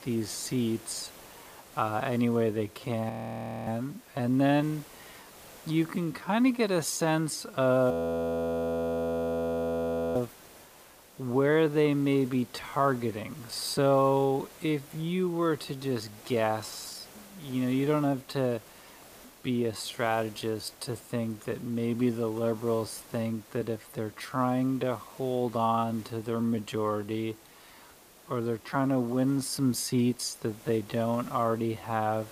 these seats uh, any way they can and then you can kind of get a sense of where they may be targeting so if you were to just guess you know you don't have to be a strategist to think that maybe the liberals think that if they're trying to hold on to their majority or they're trying to win some seats that they don't already